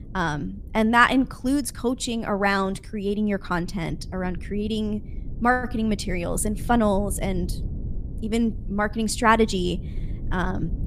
Um, and that includes coaching around creating your content, around creating marketing materials and funnels and even marketing strategy. Um,